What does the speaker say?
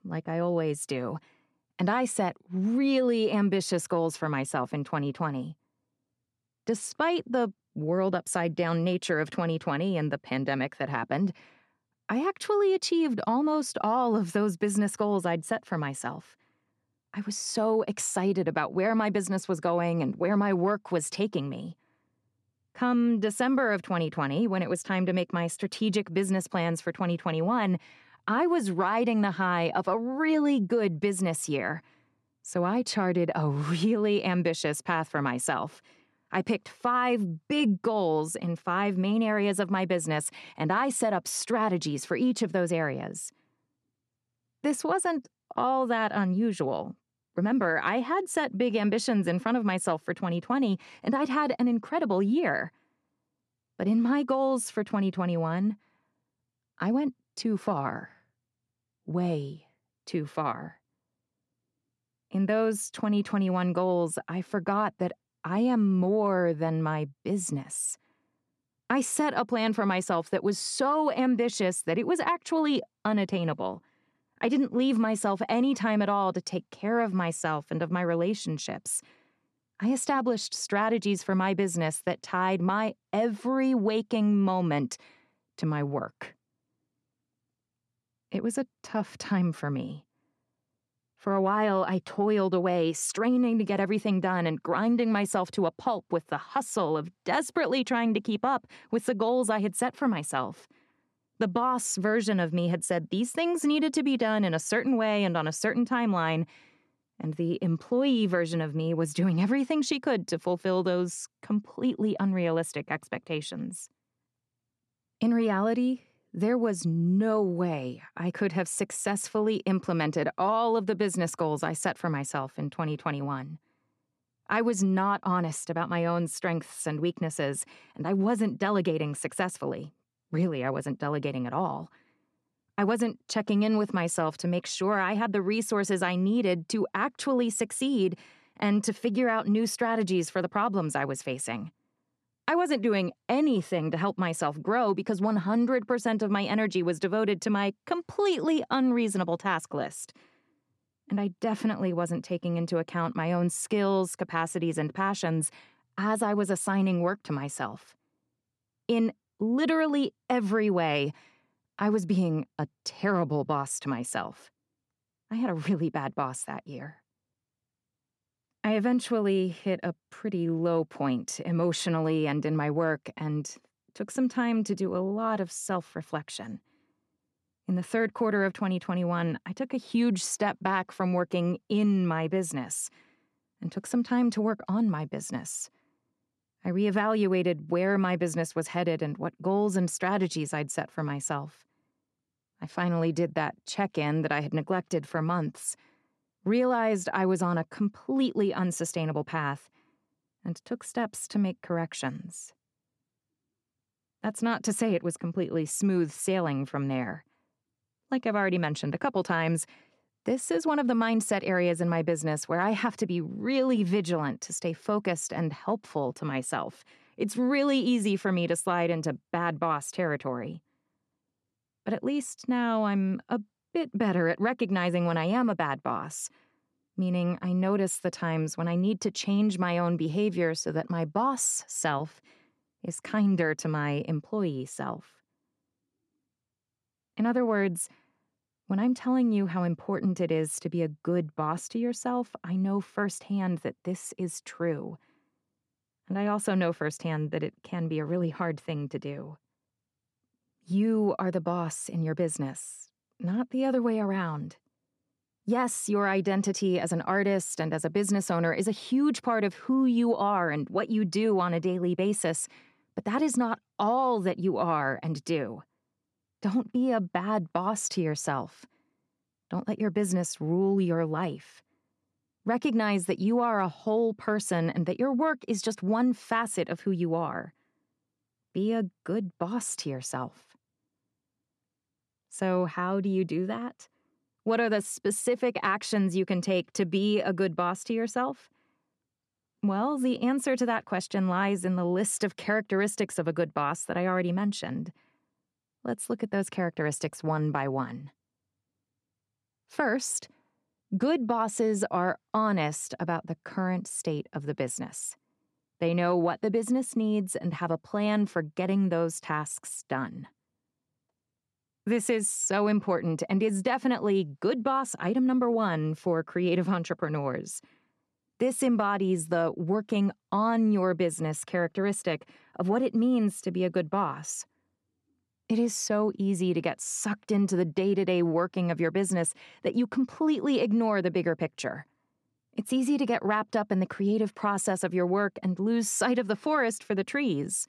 like I always do, and I set really ambitious goals for myself in 2020. Despite the world upside down nature of 2020 and the pandemic that happened, I actually achieved almost all of those business goals I'd set for myself. I was so excited about where my business was going and where my work was taking me. Come December of 2020, when it was time to make my strategic business plans for 2021, I was riding the high of a really good business year. So I charted a really ambitious path for myself. I picked five big goals in five main areas of my business, and I set up strategies for each of those areas. This wasn't all that unusual. Remember, I had set big ambitions in front of myself for 2020, and I'd had an incredible year. But in my goals for 2021, I went too far. Way too far. In those 2021 goals, I forgot that. I am more than my business. I set a plan for myself that was so ambitious that it was actually unattainable. I didn't leave myself any time at all to take care of myself and of my relationships. I established strategies for my business that tied my every waking moment to my work. It was a tough time for me. For a while, I toiled away, straining to get everything done and grinding myself to a pulp with the hustle of desperately trying to keep up with the goals I had set for myself. The boss version of me had said these things needed to be done in a certain way and on a certain timeline, and the employee version of me was doing everything she could to fulfill those completely unrealistic expectations. In reality, there was no way I could have successfully implemented all of the business goals I set for myself in 2021. I was not honest about my own strengths and weaknesses, and I wasn't delegating successfully. Really, I wasn't delegating at all. I wasn't checking in with myself to make sure I had the resources I needed to actually succeed and to figure out new strategies for the problems I was facing. I wasn't doing anything to help myself grow because 100% of my energy was devoted to my completely unreasonable task list. And I definitely wasn't taking into account my own skills, capacities, and passions as I was assigning work to myself. In literally every way, I was being a terrible boss to myself. I had a really bad boss that year. I eventually hit a pretty low point emotionally and in my work, and took some time to do a lot of self reflection. In the third quarter of 2021, I took a huge step back from working in my business and took some time to work on my business. I reevaluated where my business was headed and what goals and strategies I'd set for myself. I finally did that check in that I had neglected for months. Realized I was on a completely unsustainable path, and took steps to make corrections. That's not to say it was completely smooth sailing from there. Like I've already mentioned a couple times, this is one of the mindset areas in my business where I have to be really vigilant to stay focused and helpful to myself. It's really easy for me to slide into bad boss territory. But at least now I'm a Bit better at recognizing when I am a bad boss, meaning I notice the times when I need to change my own behavior so that my boss self is kinder to my employee self. In other words, when I'm telling you how important it is to be a good boss to yourself, I know firsthand that this is true. And I also know firsthand that it can be a really hard thing to do. You are the boss in your business. Not the other way around. Yes, your identity as an artist and as a business owner is a huge part of who you are and what you do on a daily basis, but that is not all that you are and do. Don't be a bad boss to yourself. Don't let your business rule your life. Recognize that you are a whole person and that your work is just one facet of who you are. Be a good boss to yourself. So, how do you do that? What are the specific actions you can take to be a good boss to yourself? Well, the answer to that question lies in the list of characteristics of a good boss that I already mentioned. Let's look at those characteristics one by one. First, good bosses are honest about the current state of the business, they know what the business needs and have a plan for getting those tasks done. This is so important and is definitely good boss item number one for creative entrepreneurs. This embodies the working on your business characteristic of what it means to be a good boss. It is so easy to get sucked into the day to day working of your business that you completely ignore the bigger picture. It's easy to get wrapped up in the creative process of your work and lose sight of the forest for the trees.